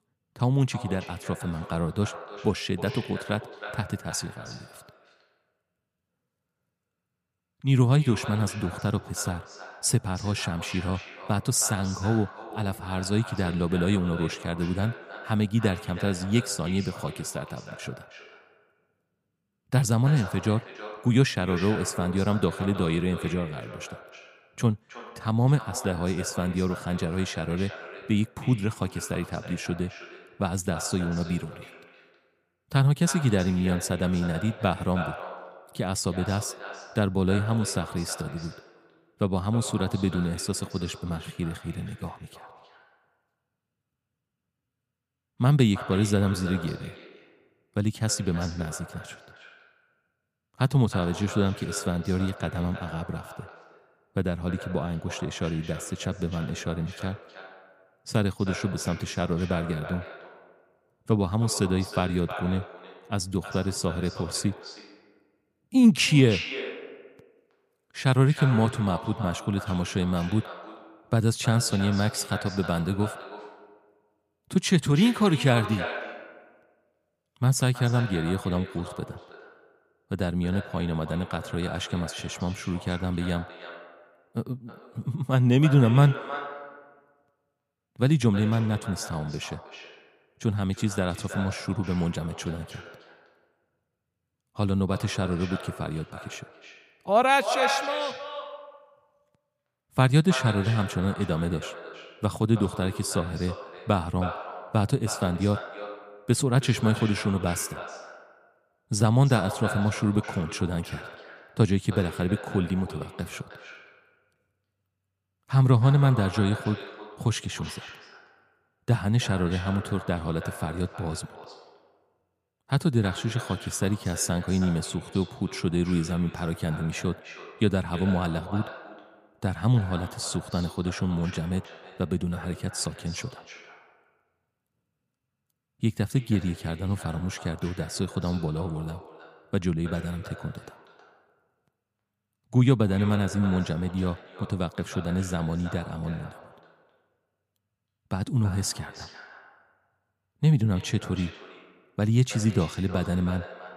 تا اون که در اطراف من قرار داشت با شدت و قدرت تحت تاثیر قرار گرفت. نیروهای دشمن از دختر و پسر، سپرها، شمشیرها و حتی سنگها و علف که در لابلای اونا روش کرده بودند همگی در کمتر از یک ثانیه به خاکستر تبدیل شدند. در زمان انفجار، گویا شراره و اسفندیار هم داخل دایره انفجار قرار داشتند. چون تمام اسلحه های اسفندیار و خنجرهای شراره به یک پودر خاکستری تبدیل شده و از دستای اونا بیرون ریخت. تنها کسی که در این میان صدمه ای ندید بهرام بود که اصابه دست در بالای همون صخره ایستاده بود و با همون صورت بدون احساس خودش به من خیره خیره نگاه میکرد. من به یک باره زدم زیر گریه ولی کسی به من نزدیک نشد حتی متوجه شدم که اسفندیاری قدمم عقب رفته و در حالی که با انگشت اشاره دست چپ به من اشاره میکرد سر خودش رو به سمت شراره برگردون و با همون صدای فریادگونه از دختر ساهره پرسید این کیه؟ شراره که مات و مبهود مشغول تماشای من بود بعد از چند ثانیه مکس خطاب به بنده گفت تو چطوری این کارو کردی؟ من سعی کردم گریه خودم قورت بدم و در میان پایین آمدن قطرای اشکم از چشمام شروع کردم بگم من نمیدونم من ولی جمله من نتونست تمام بشه چون همه چیز در اطراف ما شروع به منجمد شدن کرد حالا نوبت شراره بود که فریاد بکشه آره چشما فریاد شراره همچنان ادامه داشت و خود دختره که ساهره بهرام و حتی اسفندیار به سرعت چشمای خودشون رو بستن. زمان در اطراف ما شروع به کند شدن کرد تا جایی که بالاخره به کلی متوقف شد. همراهان من در جای خود خشکشون زد. دهن شراره همونطور در حالت فریاد باز موند. حتی درخشش خاکستری که از سنگهای نیمه سوخته و پود شده روی زمین پراکنده میشد یا در هوا معلق بود در همون حالت سوختن خودشون منجمد و بدون حرکت ساکن شدند. یک دفعه گریه کردن رو فراموش کرده و دستای خودم بالا آوردم و جلوی بدنم تکون دادم. گویا بدن من از این منجمد یا متوقف شدن زمانی در امان مونده بود. بعد اونو حس کردم. نمیدونم چطوری ولی یه چیزی داخل بدن من